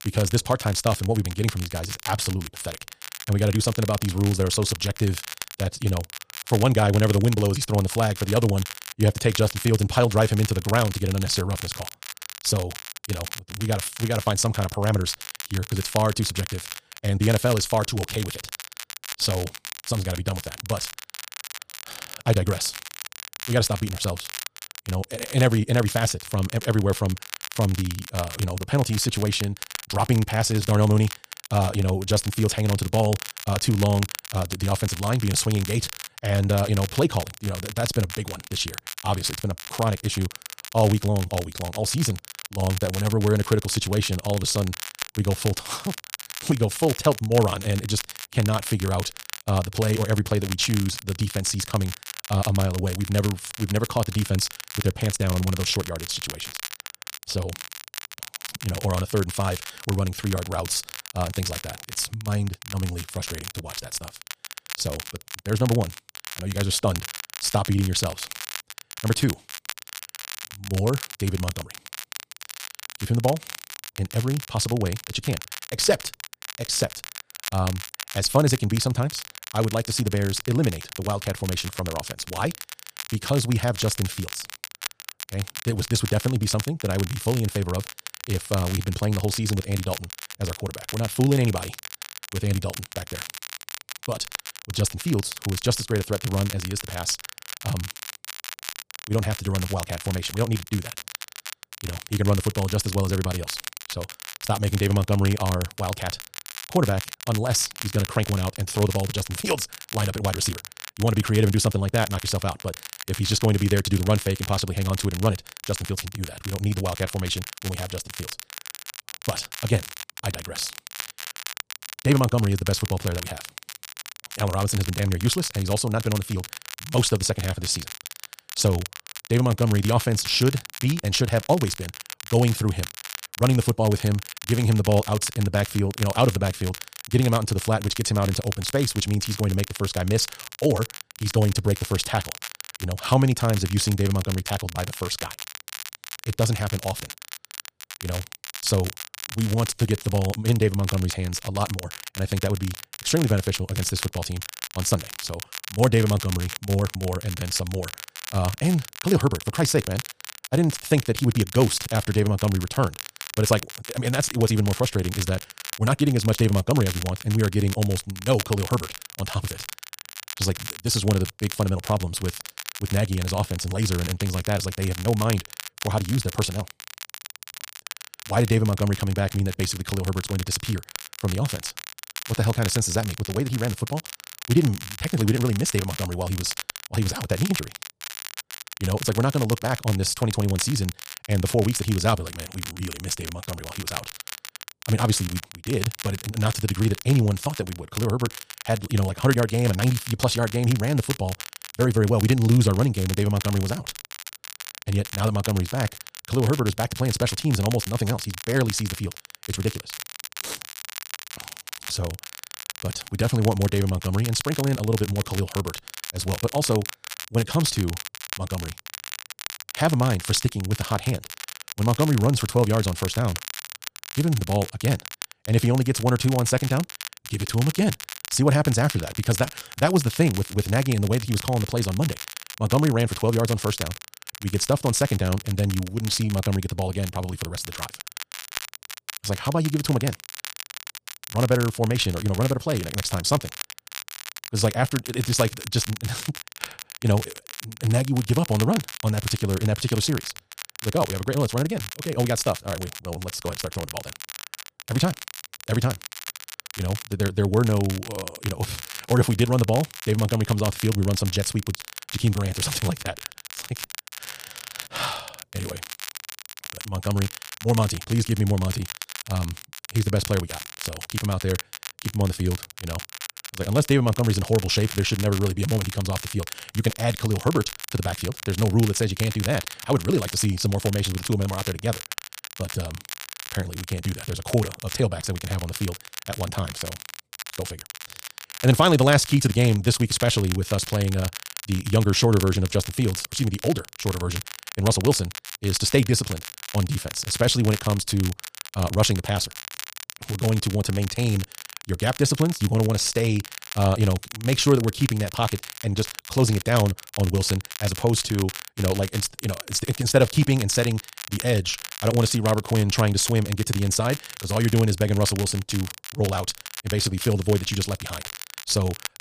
Because this part time stuff and what we've been getting from these guys is absolutely pathetic. And we got to do something about these rules that are so subjective that, you know, for one guy, whenever the wind blows, he's throwing the flag. For the other one, you have to take Justin Fields and pile drive him into the ground to get an unnecessary roughness call. So. You know, we gotta we gotta find some kind of parameters here because it's far too subjective, and the NFL is far too okay with it. So, something's got to be done with that. But I digress. We gotta stop beating ourselves, you know, in, in every in every facet from everywhere from from the uh you know the penalty situation, dropping passes, Darnell Mooney. Uh, you know, Justin Fields hanging on to the ball uh, too long, uh, the, the offensive line being a swinging gate, and, uh, you know, play calling. You know, th- that's been a big one this year. Obviously, it's been a chronic issue all week long, all week long, all season long that whenever we're in a critical situation, all of a sudden we go full tilt moron and it just cannot figure out. Uh, the play or every play that we choose the defense sees coming uh, a mile away we've never we've never caught the defense with their pants down on one of those short yarded situations so you know or on a third and five we're running three yard routes uh, and things like that it's mind numbingly frustrating to watch that stuff so but there's number one i know you guys are stunned stop eating yourselves Number two, more David Montgomery. Give him the ball in every possible way that you can, except, except, um, as fun as it can be sometimes, I would like to see the Bears eliminate the Wildcat formation from their offense. Why? Because we have Justin Fields. Okay. It was This would definitely be something that I would be fully in favor of. If uh, we had been playing the whole season with Andy Dalton as our quarterback, we're not fooling anybody with Andy Dalton back there. But with Justin Fields, who is just as great a threat to run as he is to pass, um, we don't have to run the Wildcat formation. We don't need to do that. You know, he can run the football just as well as everybody else. So stop making David Montgomery our Wildcat quarterback unless he's going to crank one out and throw the ball to justin fields lineup at wide receiver you want to be creative and do something like that knock yourself out but if he's just going to be there to do the run fake and possibly hang on to it and run it justin fields can do that we don't need the wildcat formation when we have justin fields but again i digress david montgomery is the best football player that we have alan robinson has been damn near useless and he's also not been on the field most of the second half of this season. So, David Montgomery, the offense should be and should have always been going through him, running the football with him, giving him the ball out in the backfield, you know, out of the backfield, getting him out into the flat, which gets him out into open space, which means he's going to make the first guy miss or he's going to break the first tackle. You know, how many times have you seen David Montgomery tackled by the first guy? It doesn't happen often. You know? So we want to get the ball in David Montgomery's hands a lot more. And I think that would be extremely beneficial against this football team on Sunday. So more David Montgomery, more, more, and then some more. Uh and Khalil Herbert, for Christ's sake, man. I didn't think that he would be a ghost after David Montgomery returned. But it's like I mean and that's what's even more frustrating is that we're not getting as much david montgomery as we want and we are getting almost no khalil herbert on top of it. it's just like this is one of the big fundamental problems with, with nagy and his offense and laser and, and things like that it's like they have no mind for how to use their personnel why did david montgomery coming back mean that basically khalil herbert's going to disappear from the offense what the hell kind of sense does that make with the way that he ran the football we didn't technically. We didn't really miss David Montgomery while he was, while he was out with that knee injury. You know, it's like we're not going to look back on this twenty twenty one season, and the four weeks that he was out. Be like, man, we really missed David Montgomery while he was out. I mean, obviously we we did, but it, not to the degree that anyone thought that we would. Khalil Herbert had you know like a hundred yard game, a ninety plus yard game. He ran the football very very well. We didn't lose our running game when David Montgomery was out and yet now that montgomery's back khalil herbert is back to play in special teams and almost nothing else he's barely sees the field it's ridiculous. so but we definitely want more david montgomery and sprinkle in a little bit more khalil herbert as well but also when it comes to montgomery have a mind for sticking with the hot hand when montgomery runs for twelve yards on first down. Give him the ball again. And if he only gets one or two on second down, give it to him again. See what happens after that. Because that that was the thing with, with Nagy and the way that he was calling the plays on Monday. Montgomery ran for twelve yards on first down. We get stuffed on second down, and then you wouldn't see Montgomery get the ball again, probably for the rest of the drive. It's like, how about you give it to him again? Run a better formation or, you know, run a better play next time, something because it's like after it, it just like just you know it, and nagy would give up on the run on that particular in that particular series it's like oh we have a great well, let's run it again okay oh we got stuffed all right we well let's go ahead and start throwing the ball then every time every time you know there there were no uh, you know if, or if we did run the ball david montgomery comes off the field we run some jet sweep with Jakeem grant or something like that it's like Anyway, but Montgomery, more Monty, please give me more Monty. Um, he's the best player we got, so keep him out there, keep him on the field. you know I was like, unless David Montgomery's in horrible shape, there should never really be a moment he comes off the field. You can add Khalil Herbert to the backfield. there's no rule that says you can't do that. I would really like to see some more formations with the two of them are out there together, but um. Apparently, we can't do that. There's a quota of tailbacks that we can have on the field at one time. So, go figure. And then finally, the last key to the game this week, especially with us playing uh, the younger, shorter version of Justin Fields, or excuse me, the older, shorter version in Russell Wilson, is to stay disciplined on defense, especially when it comes to uh, rushing the passer. We're going to want to maintain. Your gap disciplines. You're gonna to want to stay. Uh, you know, make sure that we're keeping that pocket and just closing it down on Wilson, as opposed to, you know, like, inst- you know, inst- instead of keeping and setting the edge, I don't want to see Robert Quinn trying to swim and get to the inside because all you're doing is begging Russell Wilson to roll out and basically fill the void that you just left behind. So.